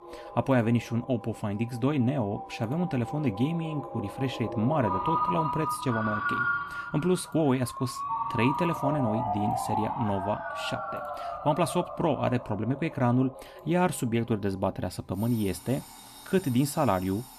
Apoi a venit și un Oppo Find X2 Neo și avem un telefon de gaming cu refresh rate mare de tot la un preț ceva mai ok. În plus Huawei a scos 3 telefoane noi din seria Nova 7. OnePlus 8 Pro are probleme cu ecranul, iar subiectul de dezbatere a săptămânii este cât din salariu